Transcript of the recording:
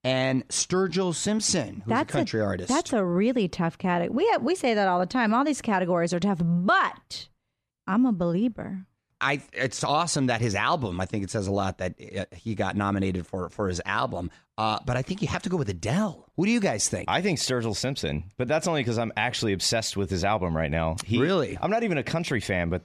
and Sturgill Simpson, who's that's a country a, artist. That's a really tough category. We have, we say that all the time. All these categories are tough. But I'm a believer i it's awesome that his album i think it says a lot that he got nominated for for his album uh but i think you have to go with adele what do you guys think i think sturgel simpson but that's only because i'm actually obsessed with his album right now he really i'm not even a country fan but